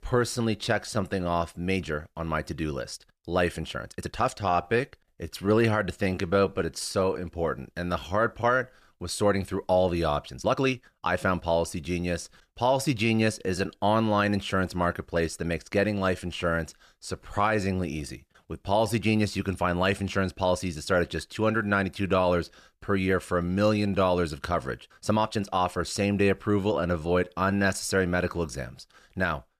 personally checked something off major on my to-do list, life insurance. It's a tough topic, it's really hard to think about, but it's so important. And the hard part was sorting through all the options. Luckily, I found Policy Genius. Policy Genius is an online insurance marketplace that makes getting life insurance surprisingly easy. With Policy Genius, you can find life insurance policies that start at just $292 per year for a million dollars of coverage. Some options offer same day approval and avoid unnecessary medical exams. Now,